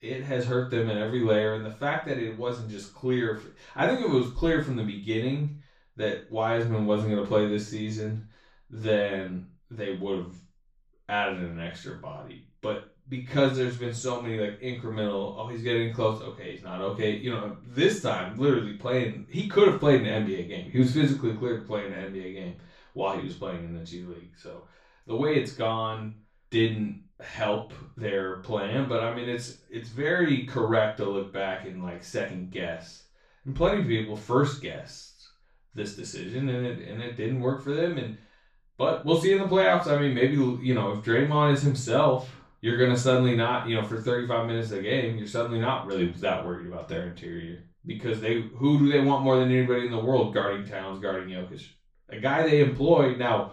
It has hurt them in every layer, and the fact that it wasn't just clear, for, I think if it was clear from the beginning that Wiseman wasn't going to play this season, then they would have added an extra body. Because there's been so many like incremental oh he's getting close. Okay, he's not okay. You know, this time literally playing he could have played an NBA game. He was physically cleared to play an NBA game while he was playing in the G League. So the way it's gone didn't help their plan. But I mean it's it's very correct to look back and like second guess. And plenty of people first guessed this decision and it and it didn't work for them. And but we'll see in the playoffs. I mean, maybe you know, if Draymond is himself you're gonna suddenly not, you know, for thirty-five minutes of a game, you're suddenly not really that worried about their interior. Because they who do they want more than anybody in the world guarding towns, guarding Jokic. A guy they employ, now